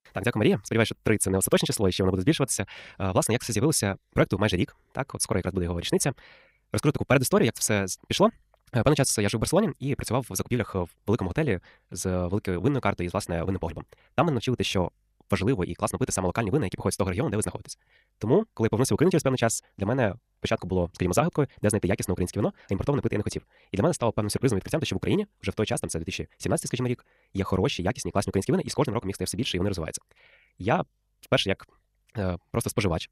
Так, дякую, Марія. Сподіваюся, що три це не остаточне число і ще воно буде збільшуватися. Власне, як все з'явилося проекту майже рік? Так, от скоро якраз буде його річниця. Розкажу таку передісторію, як це все пішло. Певний час я жив у Барселоні і працював в закупівлях в великому готелі з великою винною картою і з власне винним погрібом. Там мене навчили те, що важливо і класно пити саме локальні вина, які походять з того регіону, де ви знаходитесь. Тому, коли я повернувся в Україну через певний час, для мене спочатку було, скажімо, загадкою, де знайти якісне українське вино, а імпортоване пити я не хотів. І для мене стало певним сюрпризом і відкриттям, що в Україні вже в той час, там це 2017 скажімо, рік, є хороші, якісні, класні українські вина, і з кожним роком їх стає все більше і вони розвиваються. Я вперше як е, просто споживач